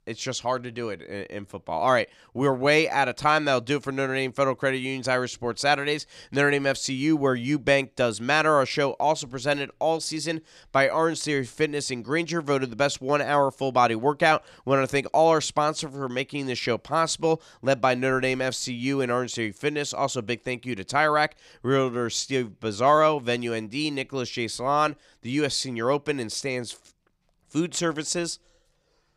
It's just hard to do it in football. All right, we're way out of time. That'll do it for Notre Dame Federal Credit Union's Irish Sports Saturdays. Notre Dame FCU, where you bank does matter. Our show also presented all season by Orange Series Fitness and Granger, voted the best one-hour full-body workout. We want to thank all our sponsors for making this show possible. Led by Notre Dame FCU and Orange Series Fitness. Also, a big thank you to Tyrac Realtor Steve Bizarro, Venue ND, Nicholas J Salon, the U.S. Senior Open, and Stans F- Food Services.